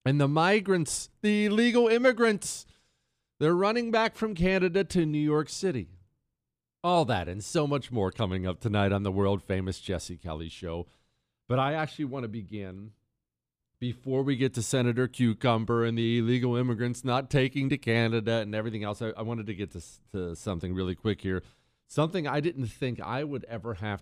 And the migrants, the illegal immigrants, they're running back from Canada to New York City. All that and so much more coming up tonight on the world famous Jesse Kelly show. But I actually want to begin before we get to Senator Cucumber and the illegal immigrants not taking to Canada and everything else. I, I wanted to get to, to something really quick here. Something I didn't think I would ever have